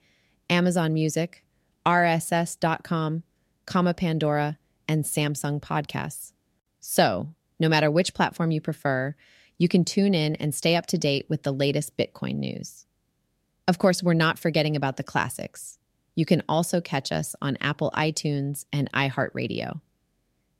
Amazon Music, RSS.com, Comma Pandora, and Samsung Podcasts. So, no matter which platform you prefer, you can tune in and stay up to date with the latest Bitcoin news. Of course, we're not forgetting about the classics. You can also catch us on Apple iTunes and iHeartRadio.